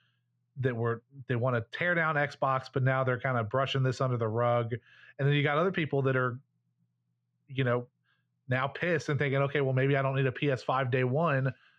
that were, they want to tear down Xbox, but now they're kind of brushing this under the rug. And then you got other people that are, you know, now pissed and thinking, okay, well, maybe I don't need a PS5 day one